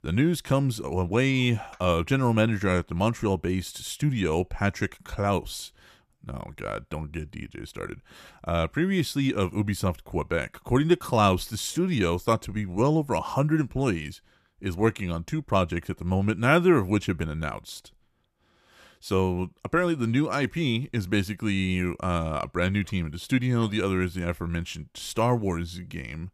The news comes away of general manager at the Montreal-based studio, Patrick Klaus. No, God, don't get DJ started. Uh, previously of Ubisoft Quebec, according to Klaus, the studio, thought to be well over 100 employees, is working on two projects at the moment, neither of which have been announced. So, apparently the new IP is basically uh, a brand new team in the studio, the other is the aforementioned Star Wars game.